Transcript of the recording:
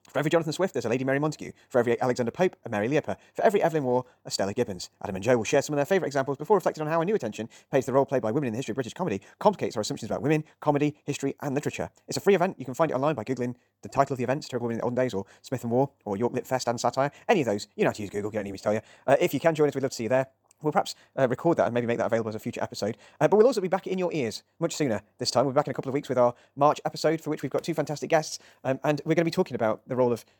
For every Jonathan Swift, there's a Lady Mary Montague. For every Alexander Pope, a Mary Leiper. For every Evelyn Waugh. Estella Gibbons. Adam and Joe will share some of their favourite examples before reflecting on how a new attention paid to the role played by women in the history of British comedy complicates our assumptions about women, comedy, history, and literature. It's a free event. You can find it online by googling the title of the event, satirical women in the olden days, or Smith and War, or York Lit Fest and satire. Any of those, you know how to use Google, you don't need me to tell you. Uh, if you can join us, we'd love to see you there. We'll perhaps uh, record that and maybe make that available as a future episode, uh, but we'll also be back in your ears much sooner this time. We'll be back in a couple of weeks with our March episode for which we've got two fantastic guests, um, and we're going to be talking about the role of